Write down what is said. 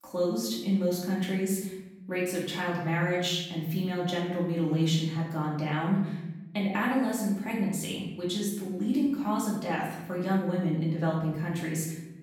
closed in most countries, rates of child marriage and female genital mutilation had gone down, and adolescent pregnancy, which is the leading cause of death for young women in developing countries,